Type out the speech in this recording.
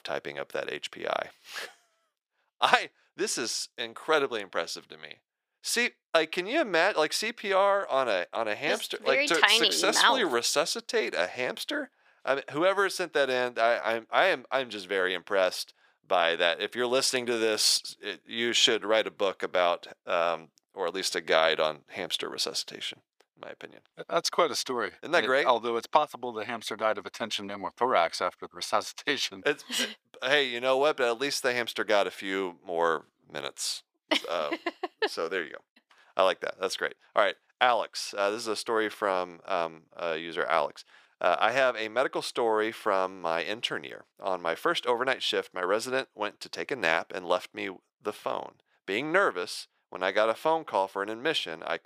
typing up that hpi i this is incredibly impressive to me see like, can you imagine, like CPR on a on a hamster, like to tiny successfully mouth. resuscitate a hamster? I mean, Whoever sent that in, I, I'm I'm I'm just very impressed by that. If you're listening to this, it, you should write a book about, um, or at least a guide on hamster resuscitation. In my opinion, that's quite a story, isn't that great? It, although it's possible the hamster died of attention pneumothorax after the resuscitation. It's, hey, you know what? But at least the hamster got a few more minutes. Um, so there you go i like that that's great all right alex uh, this is a story from um, uh, user alex uh, i have a medical story from my intern year on my first overnight shift my resident went to take a nap and left me the phone being nervous when i got a phone call for an admission i